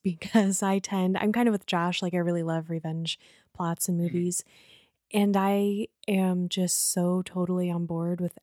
because I tend, I'm kind of with Josh, like I really love revenge plots and movies. Mm-hmm. And I am just so totally on board with